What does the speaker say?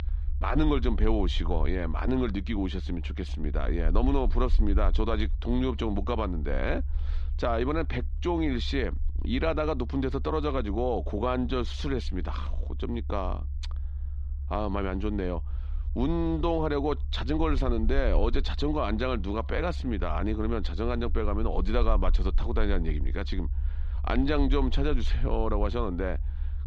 많은 걸좀 배워오시고, 예, 많은 걸 느끼고 오셨으면 좋겠습니다. 예. 너무너무 부럽습니다. 저도 아직 동유럽 쪽못 가봤는데. 자, 이번엔 백종일 씨. 일하다가 높은 데서 떨어져가지고 고관절 수술했습니다. 어쩝니까? 아 마음이 안 좋네요. 운동하려고 자전거를 사는데 어제 자전거 안장을 누가 빼갔습니다. 아니 그러면 자전거 안장 빼가면 어디다가 맞춰서 타고 다니는 얘기입니까? 지금 안장 좀 찾아주세요라고 하셨는데